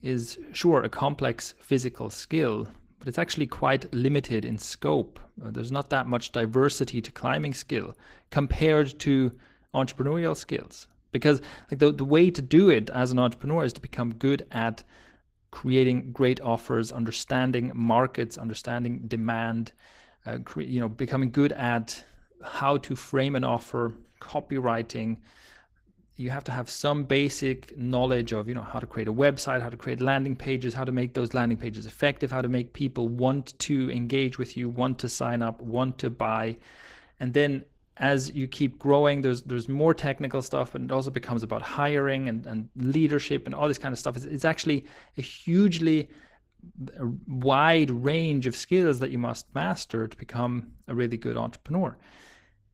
is sure a complex physical skill but it's actually quite limited in scope there's not that much diversity to climbing skill compared to entrepreneurial skills because like the, the way to do it as an entrepreneur is to become good at creating great offers understanding markets understanding demand uh, cre- you know becoming good at how to frame an offer copywriting you have to have some basic knowledge of you know how to create a website how to create landing pages how to make those landing pages effective how to make people want to engage with you want to sign up want to buy and then as you keep growing there's there's more technical stuff and it also becomes about hiring and and leadership and all this kind of stuff it's, it's actually a hugely wide range of skills that you must master to become a really good entrepreneur